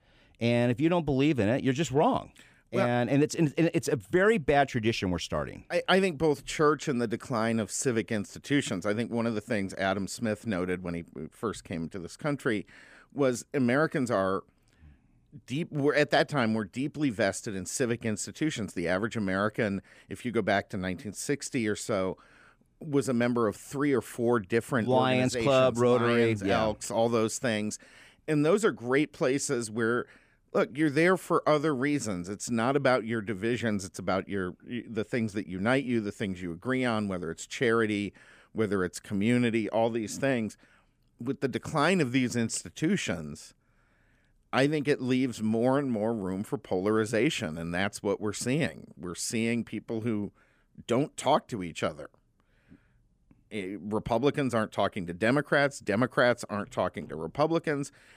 and if you don't believe in it, you're just wrong. Well, and, and it's and it's a very bad tradition we're starting. I, I think both church and the decline of civic institutions. I think one of the things Adam Smith noted when he first came to this country was Americans are deep. Were, at that time, were deeply vested in civic institutions. The average American, if you go back to 1960 or so, was a member of three or four different Lions organizations, Club, Rotary, Lions, yeah. Elks, all those things. And those are great places where. Look, you're there for other reasons. It's not about your divisions, it's about your the things that unite you, the things you agree on whether it's charity, whether it's community, all these things. With the decline of these institutions, I think it leaves more and more room for polarization and that's what we're seeing. We're seeing people who don't talk to each other. Republicans aren't talking to Democrats, Democrats aren't talking to Republicans,